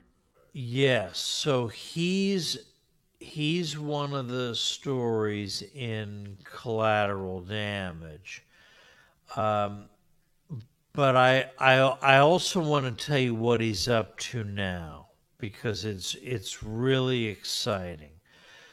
Yes, so he's, he's one of the stories in Collateral Damage. Um, but I, I, I also want to tell you what he's up to now because it's, it's really exciting.